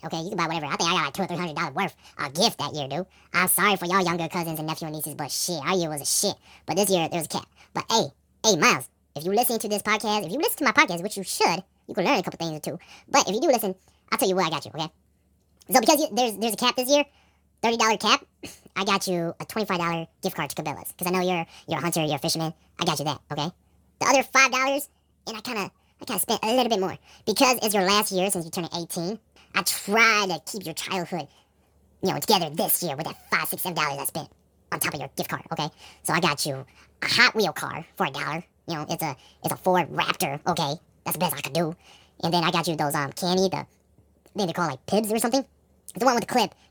okay you could buy whatever i think i got like two or three hundred dollar worth of gift that year dude I'm sorry for y'all younger cousins and nephew and nieces, but shit, our year was a shit. But this year there was a cap. But hey, hey, Miles, if you listen to this podcast, if you listen to my podcast, which you should, you could learn a couple things or two. But if you do listen, I'll tell you what I got you, okay? So because you there's there's a cap this year, $30 cap, I got you a $25 gift card to cabela's because i know you're you're a hunter you're a fisherman i got you that okay the other five dollars and i kind of i kind of spent a little bit more because it's your last year since you turned 18 i tried to keep your childhood you know together this year with that five six seven dollars i spent on top of your gift card okay so i got you a hot wheel car for a dollar you know it's a it's a ford raptor okay that's the best i could do and then i got you those um candy the thing they, they're called like pibs or something it's the one with the clip